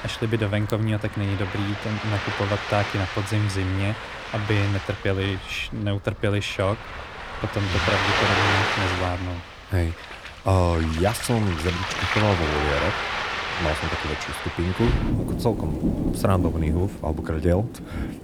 a šli by do venkovního, tak není dobrý to nakupovat taky na podzim v zimě, aby netrpěli, š... neutrpěli šok, potom to hmm. pravděpodobně nezvládnou. Hej, uh, já jsem v zebričky choval vo voliere, mal jsem takovou větší skupinku, celkom srandovný hův, alebo krdel.